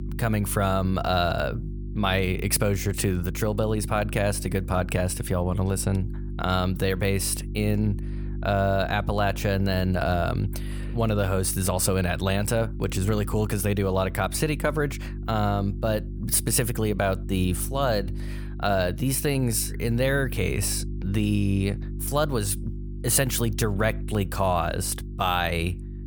coming from uh my exposure to the Trillbillies podcast, a good podcast. If y'all want to listen, um, they're based in uh Appalachia, and then um one of the hosts is also in Atlanta, which is really cool because they do a lot of cop city coverage. Um, but specifically about the flood, uh, these things in their case, the flood was. Essentially, directly caused by